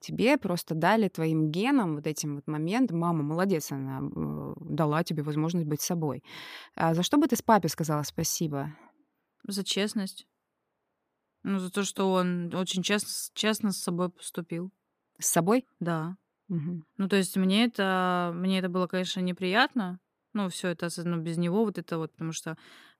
тебе просто дали твоим геном вот этим вот момент. Мама, молодец она, дала тебе возможность быть собой. А за что бы ты с папе сказала спасибо? За честность. Ну за то, что он очень честно, честно с собой поступил. С собой? Да. Угу. Ну то есть мне это, мне это было, конечно, неприятно. Ну, это, но все, это, особенно без него вот это вот, потому что а,